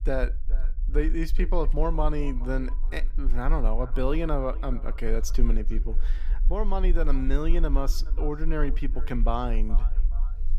that they, these people have more money than I don't know a billion of. Um, okay, that's too many people. More money than a million of us ordinary people combined.